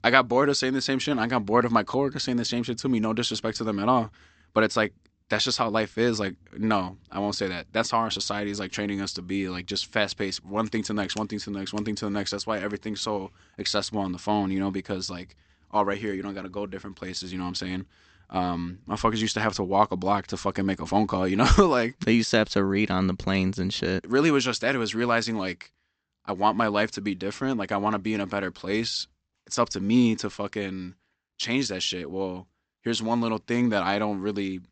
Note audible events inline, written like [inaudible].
I got bored of saying the same shit and I got bored of my coworker saying the same shit to me no disrespect to them at all but it's like that's just how life is like no I won't say that that's how our society is like training us to be like just fast paced one thing to the next one thing to the next one thing to the next that's why everything's so accessible on the phone you know because like all right here you don't got to go different places you know what I'm saying um my fuckers used to have to walk a block to fucking make a phone call you know [laughs] like they used to have to read on the planes and shit it really was just that it was realizing like i want my life to be different like i want to be in a better place it's up to me to fucking change that shit well here's one little thing that i don't really